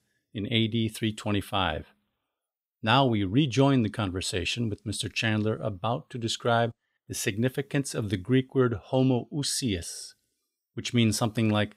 in AD 325. Now we rejoin the conversation with Mr. Chandler about to describe the significance of the Greek word homoousios, which means something like